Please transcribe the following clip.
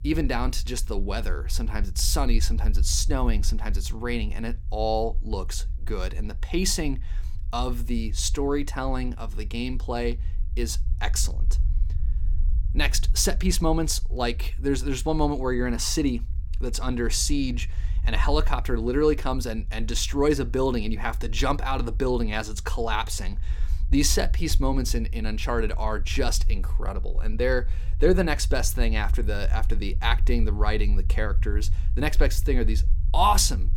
Even down to just the weather. Sometimes it's sunny, sometimes it's snowing, sometimes it's raining, and it all looks good. And the pacing of the storytelling, of the gameplay, is excellent. Next, set piece moments, like there's there's one moment where you're in a city that's under siege and a helicopter literally comes and, and destroys a building and you have to jump out of the building as it's collapsing. These set piece moments in, in Uncharted are just incredible. And they're they're the next best thing after the after the acting, the writing, the characters. The next best thing are these awesome